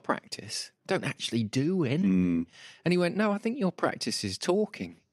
practice. Don't actually do anything. Mm. And he went, No, I think your practice is talking,